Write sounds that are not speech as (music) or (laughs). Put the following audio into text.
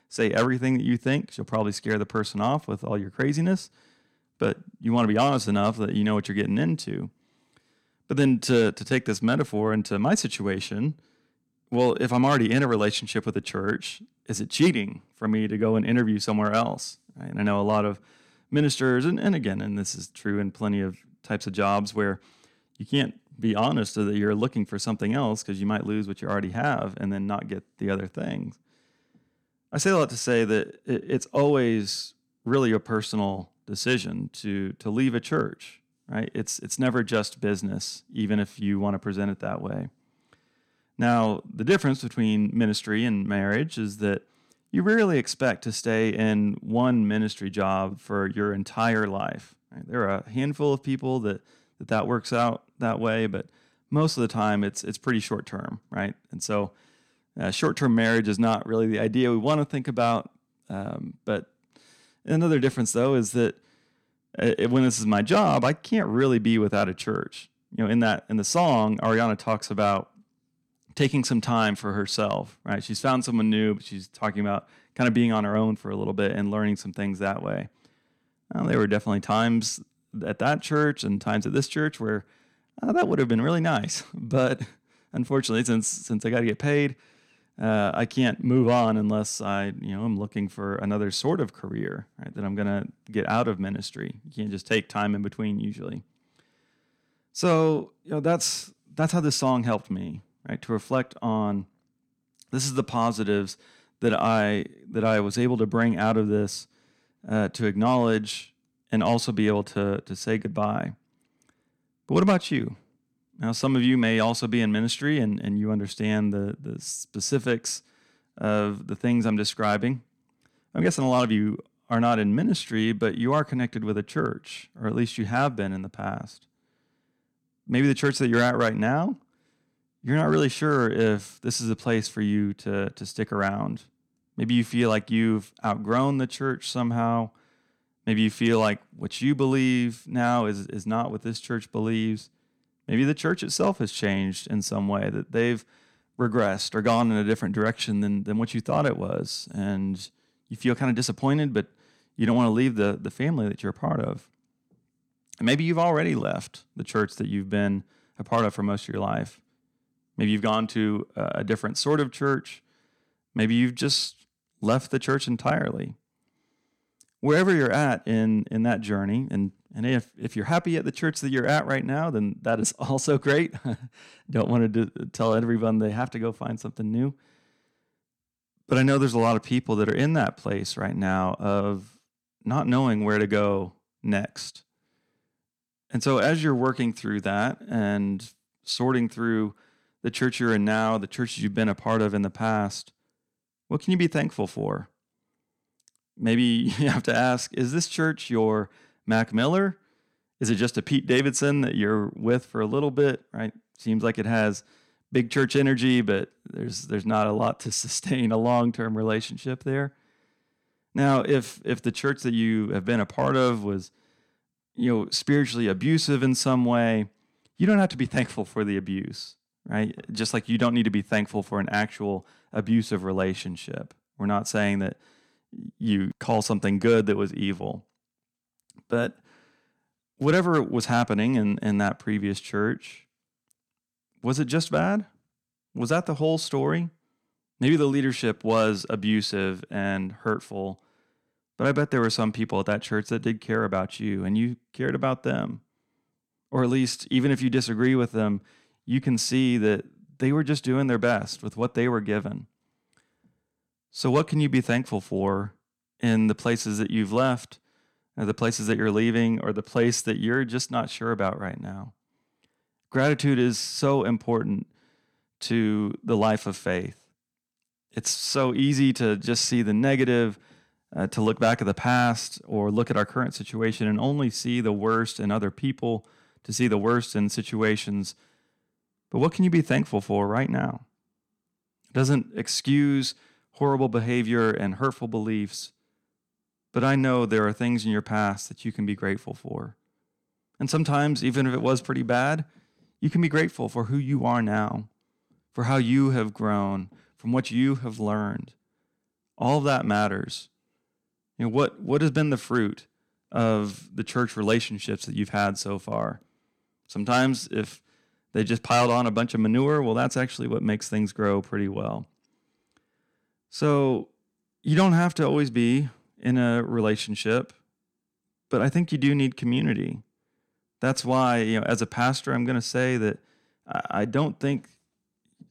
say everything that you think. You'll probably scare the person off with all your craziness. But you want to be honest enough that you know what you're getting into. But then to to take this metaphor into my situation, well, if I'm already in a relationship with a church, is it cheating for me to go and interview somewhere else? Right? And I know a lot of Ministers, and, and again, and this is true in plenty of types of jobs where you can't be honest that you're looking for something else because you might lose what you already have and then not get the other things. I say a lot to say that it's always really a personal decision to to leave a church, right? It's it's never just business, even if you want to present it that way. Now, the difference between ministry and marriage is that you rarely expect to stay in one ministry job for your entire life right? there are a handful of people that, that that works out that way but most of the time it's it's pretty short term right and so uh, short term marriage is not really the idea we want to think about um, but another difference though is that it, when this is my job i can't really be without a church you know in that in the song ariana talks about Taking some time for herself, right? She's found someone new, but she's talking about kind of being on her own for a little bit and learning some things that way. Well, there were definitely times at that church and times at this church where uh, that would have been really nice, but unfortunately, since since I got to get paid, uh, I can't move on unless I, you know, I'm looking for another sort of career right? that I'm gonna get out of ministry. You can't just take time in between usually. So, you know, that's that's how this song helped me. Right, to reflect on this is the positives that I, that I was able to bring out of this, uh, to acknowledge and also be able to, to say goodbye. But what about you? Now some of you may also be in ministry and, and you understand the, the specifics of the things I'm describing. I'm guessing a lot of you are not in ministry, but you are connected with a church, or at least you have been in the past. Maybe the church that you're at right now, you're not really sure if this is a place for you to, to stick around. Maybe you feel like you've outgrown the church somehow. Maybe you feel like what you believe now is, is not what this church believes. Maybe the church itself has changed in some way, that they've regressed or gone in a different direction than, than what you thought it was. And you feel kind of disappointed, but you don't want to leave the, the family that you're a part of. And maybe you've already left the church that you've been a part of for most of your life. Maybe you've gone to a different sort of church. Maybe you've just left the church entirely. Wherever you're at in, in that journey, and, and if, if you're happy at the church that you're at right now, then that is also great. (laughs) Don't want to do, tell everyone they have to go find something new. But I know there's a lot of people that are in that place right now of not knowing where to go next. And so as you're working through that and sorting through the church you're in now, the churches you've been a part of in the past, what can you be thankful for? Maybe you have to ask, is this church your Mac Miller? Is it just a Pete Davidson that you're with for a little bit? Right? Seems like it has big church energy, but there's there's not a lot to sustain a long-term relationship there. Now, if if the church that you have been a part of was, you know, spiritually abusive in some way, you don't have to be thankful for the abuse right just like you don't need to be thankful for an actual abusive relationship we're not saying that you call something good that was evil but whatever was happening in, in that previous church was it just bad was that the whole story maybe the leadership was abusive and hurtful but i bet there were some people at that church that did care about you and you cared about them or at least even if you disagree with them you can see that they were just doing their best with what they were given. So, what can you be thankful for in the places that you've left, or the places that you're leaving, or the place that you're just not sure about right now? Gratitude is so important to the life of faith. It's so easy to just see the negative, uh, to look back at the past or look at our current situation and only see the worst in other people, to see the worst in situations but what can you be thankful for right now it doesn't excuse horrible behavior and hurtful beliefs but i know there are things in your past that you can be grateful for and sometimes even if it was pretty bad you can be grateful for who you are now for how you have grown from what you have learned all of that matters you know what, what has been the fruit of the church relationships that you've had so far sometimes if they just piled on a bunch of manure well that's actually what makes things grow pretty well so you don't have to always be in a relationship but i think you do need community that's why you know as a pastor i'm going to say that i don't think